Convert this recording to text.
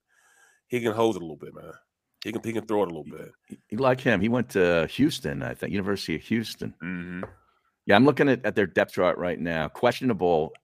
he can hose it a little bit, man. He can he can throw it a little bit. He, he like him, he went to Houston, I think University of Houston. Mm-hmm. Yeah, I'm looking at, at their depth chart right now. Questionable